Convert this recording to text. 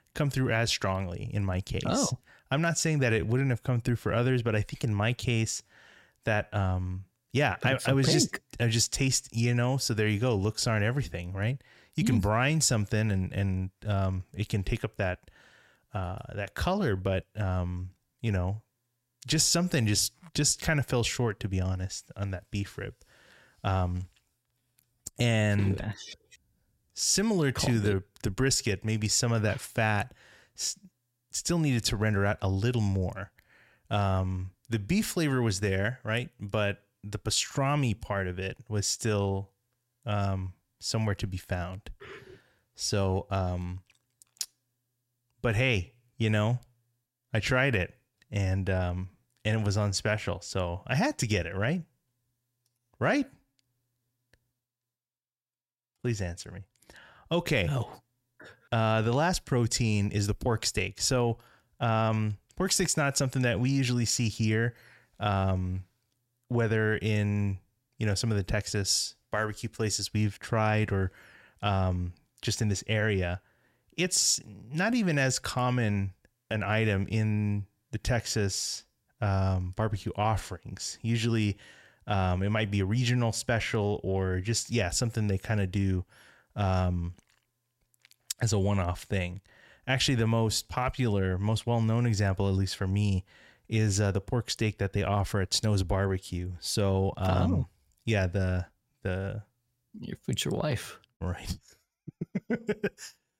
come through as strongly in my case oh. i'm not saying that it wouldn't have come through for others but i think in my case that um yeah I, so I was pink. just i just taste you know so there you go looks aren't everything right you mm. can brine something and and um it can take up that uh that color but um you know just something just just kind of fell short to be honest on that beef rib um and yeah. Similar to the the brisket, maybe some of that fat s- still needed to render out a little more. Um, the beef flavor was there, right? But the pastrami part of it was still um, somewhere to be found. So, um, but hey, you know, I tried it, and um, and it was on special, so I had to get it, right? Right? Please answer me. Okay, uh, the last protein is the pork steak. So, um, pork steak's not something that we usually see here, um, whether in you know some of the Texas barbecue places we've tried or um, just in this area. It's not even as common an item in the Texas um, barbecue offerings. Usually, um, it might be a regional special or just yeah something they kind of do. Um, as a one-off thing, actually, the most popular, most well-known example, at least for me, is uh, the pork steak that they offer at Snow's Barbecue. So, um, um, yeah, the the your future wife, right?